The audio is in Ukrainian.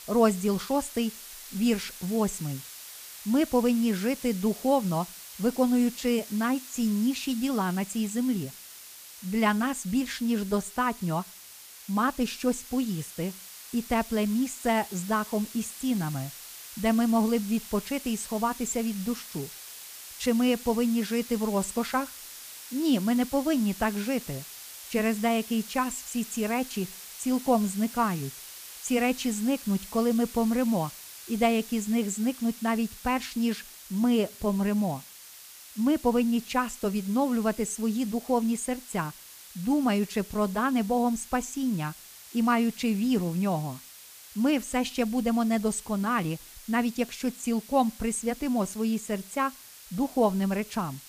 розділ 6, вірш 8. Ми повинні жити духовно. Виконуючи найцінніші діла на цій землі, для нас більш ніж достатньо мати щось поїсти і тепле місце з дахом і стінами, де ми могли б відпочити і сховатися від дощу. Чи ми повинні жити в розкошах? Ні, ми не повинні так жити. Через деякий час всі ці речі цілком зникають, ці речі зникнуть, коли ми помремо, і деякі з них зникнуть навіть перш ніж ми помремо. Ми повинні часто відновлювати свої духовні серця, думаючи про дане Богом спасіння і маючи віру в нього. Ми все ще будемо недосконалі, навіть якщо цілком присвятимо свої серця духовним речам.